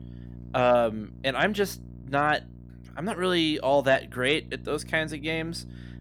and i'm just not i'm not really all that great at those kinds of games